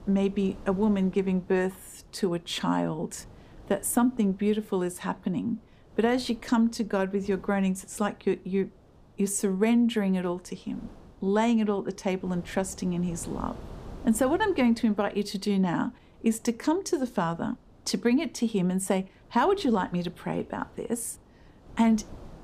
maybe a woman giving birth to a child. That something beautiful is happening. But as you come to God with your groanings, it's like you're, you're surrendering it all to Him, laying it all at the table and trusting in His love. And so, what I'm going to invite you to do now is to come to the Father, to bring it to Him and say, How would you like me to pray about this? And